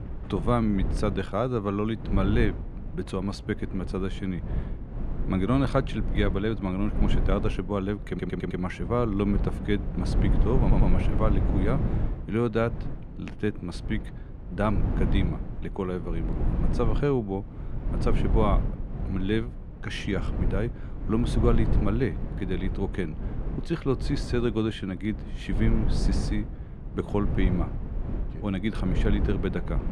טובה מצד אחד, אבל לא להתמלא בצורה מספקת מצד השני. מנגנון אחד של פגיעה בלב, זה מנגנון כמו שתיארת, שבו הלב כמשאבה לא מתפקד מספיק טוב, המשאבה לקויה, היא לא יודעת לתת מספיק דם קדימה לכל האיברים בגוף. מצב אחר הוא בו, מצב שבו הלב... קשיח מדי, הוא לא מסוגל להתמלא כדי להתרוקן. הוא צריך להוציא סדר גודל של נגיד 70cc בכל פעימה, כן. או נגיד חמישה ליטר בדקה.